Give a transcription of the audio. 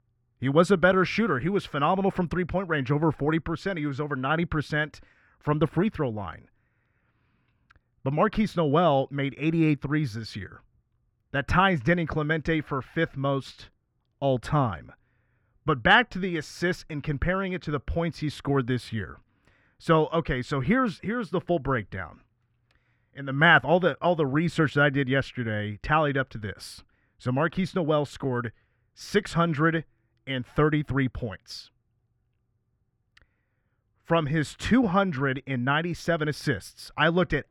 He was a better shooter. He was phenomenal from three-point range, over 40%. He was over 90% from the free-throw line. But Marquise Noel made 88 threes this year. That ties Denny Clemente for fifth most all-time. But back to the assists and comparing it to the points he scored this year. So okay, so here's here's the full breakdown and the math. All the all the research that I did yesterday tallied up to this. So Marquise Noel scored six hundred and thirty three points from his two hundred and ninety seven assists. I looked at